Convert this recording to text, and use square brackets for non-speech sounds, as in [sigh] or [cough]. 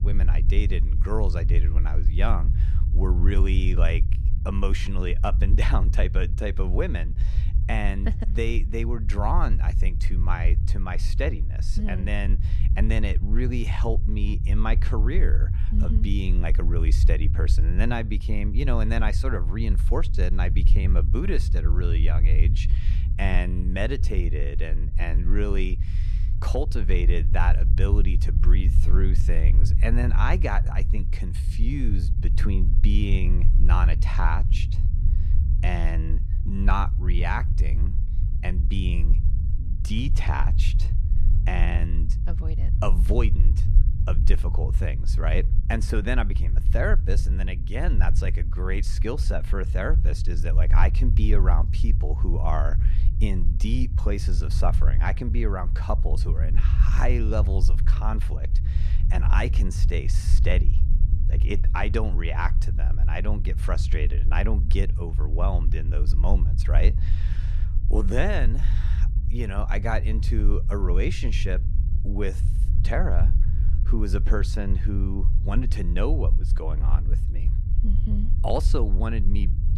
women I dated and girls I dated when I was young were really like emotionally up and down type of type of women, and [laughs] they they were drawn, I think, to my to my steadiness, mm. and then and then it really helped me in my career mm-hmm. of being like a really steady person, and then I became you know, and then I sort of reinforced it, and I became a Buddhist at a really young age, and meditated and and really cultivated that ability to breathe through things and then i got i think confused between being non-attached and not reacting and being detached and Avoid avoidant avoidant of difficult things right and so then i became a therapist and then again that's like a great skill set for a therapist is that like i can be around people who are in deep places of suffering i can be around couples who are in high levels of conflict and i can stay steady like it i don't react to them and i don't get frustrated and i don't get overwhelmed in those moments right well then you know i got into a relationship with tara who was a person who wanted to know what was going on with me mm-hmm. also wanted me